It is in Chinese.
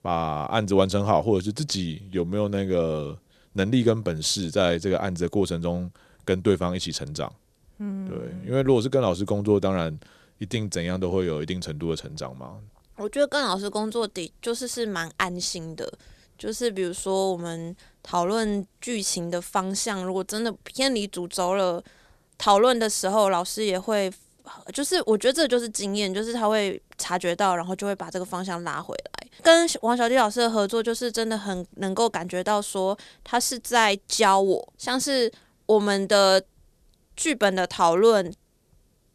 把案子完成好，或者是自己有没有那个能力跟本事，在这个案子的过程中跟对方一起成长？嗯，对，因为如果是跟老师工作，当然。一定怎样都会有一定程度的成长吗？我觉得跟老师工作的就是是蛮安心的，就是比如说我们讨论剧情的方向，如果真的偏离主轴了，讨论的时候老师也会，就是我觉得这就是经验，就是他会察觉到，然后就会把这个方向拉回来。跟王小棣老师的合作，就是真的很能够感觉到说他是在教我，像是我们的剧本的讨论。